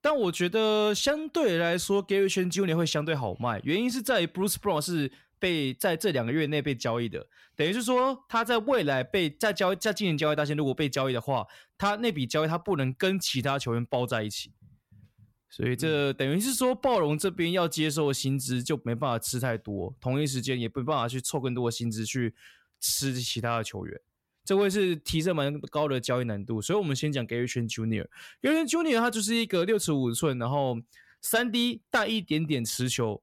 但我觉得相对来说，g 交易圈今年会相对好卖。原因是在 Bruce Brown 是被在这两个月内被交易的，等于是说他在未来被在交在今年交易，大限如果被交易的话，他那笔交易他不能跟其他球员包在一起。所以这等于是说，鲍龙这边要接受的薪资就没办法吃太多，同一时间也不办法去凑更多的薪资去吃其他的球员。这位是提升蛮高的交易难度，所以我们先讲 Gary c h e n Jr. Gary c h e n Jr. 他就是一个六尺五寸，然后三 D 带一点点持球